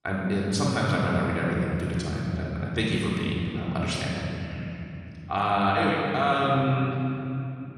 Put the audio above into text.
I'm. It, sometimes I might not read everything due to time, and thank you for being um, understanding. Uh, anyway, um,